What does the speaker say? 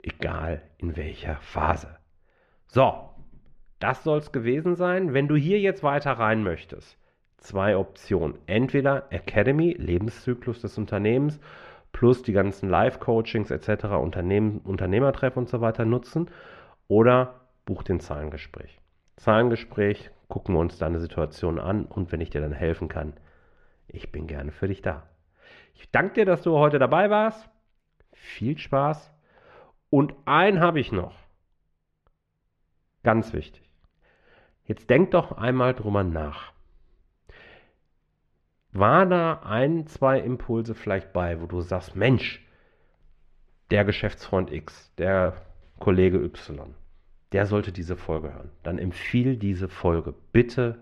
egal in welcher Phase. So, das soll es gewesen sein. Wenn du hier jetzt weiter rein möchtest, zwei Optionen. Entweder Academy, Lebenszyklus des Unternehmens. Plus die ganzen Live-Coachings etc. Unternehmertreffen und so weiter nutzen. Oder buch den Zahlengespräch. Zahlengespräch, gucken wir uns deine Situation an und wenn ich dir dann helfen kann, ich bin gerne für dich da. Ich danke dir, dass du heute dabei warst. Viel Spaß! Und ein habe ich noch. Ganz wichtig. Jetzt denk doch einmal drüber nach war da ein, zwei Impulse vielleicht bei, wo du sagst Mensch, der Geschäftsfreund X, der Kollege Y. der sollte diese Folge hören. Dann empfiehl diese Folge. Bitte